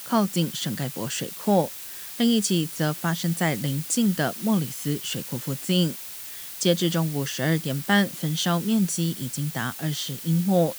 靠近圣盖博水库；另一起则发生在邻近的莫里斯水库附近。截至中午十二点半，焚烧面积已经达二十英亩